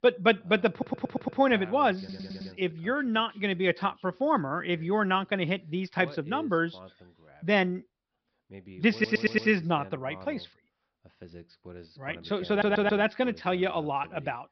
But but but the point of it was if you're not gonna be a top performer, if you're not gonna hit these types of numbers, then this is not the right place for you. Right? So so that's gonna tell you a lot about